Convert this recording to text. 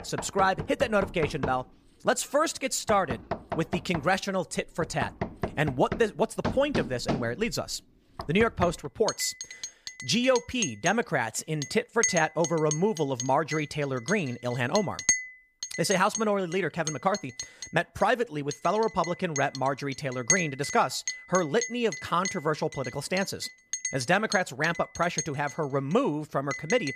subscribe, hit that notification bell. Let's first get started with the congressional tit for tat and what this, what's the point of this and where it leads us. The New York Post reports GOP Democrats in tit for tat over removal of Marjorie Taylor Greene, Ilhan Omar. They say House Minority Leader Kevin McCarthy met privately with fellow Republican Rep. Marjorie Taylor Greene to discuss her litany of controversial political stances, as Democrats ramp up pressure to have her removed from her committee